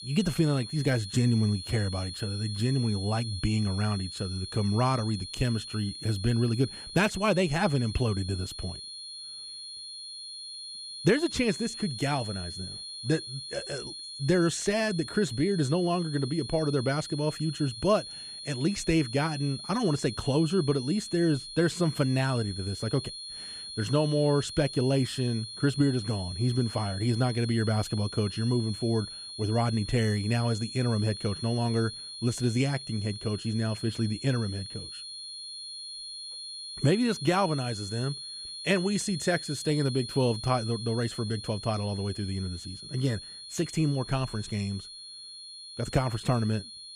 You get the feeling like these guys genuinely care about each other. They genuinely like being around each other. The camaraderie, the chemistry has been really good. That's why they haven't imploded to this point. There's a chance this could galvanize them. That They're sad that Chris Beard is no longer going to be a part of their basketball futures, but at least they've gotten, I don't want to say closure, but at least there's there's some finality to this. Like, okay. There's no more speculation. Chris Beard is gone. He's been fired. He's not going to be your basketball coach. You're moving forward with rodney terry now as the interim head coach no longer listed as the acting head coach he's now officially the interim head coach maybe this galvanizes them and we see texas staying in the big 12 the race for a big 12 title all the way through the end of the season again 16 more conference games got the conference tournament